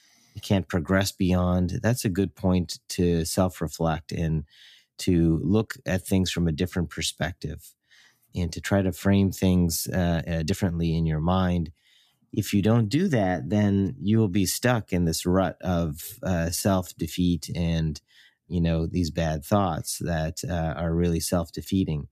um, you can't progress beyond that's a good point to self reflect and to look at things from a different perspective and to try to frame things uh, uh, differently in your mind if you don't do that, then you will be stuck in this rut of uh, self defeat and, you know, these bad thoughts that uh, are really self defeating.